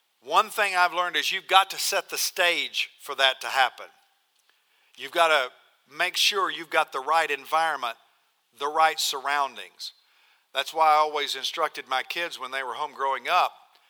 one thing I've learned is you've got to set the stage for that to happen. You've got to make sure you've got the right environment, the right surroundings. That's why I always instructed my kids when they were home growing up